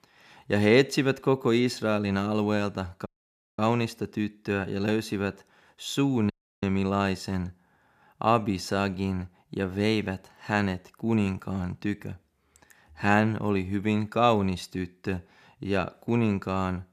Ja he etsivät koko Israelin alueelta kaunista tyttöä ja löysivät suunemilaisen Abisagin ja veivät hänet kuninkaan tykö. Hän oli hyvin kaunis tyttö, ja kuninkaan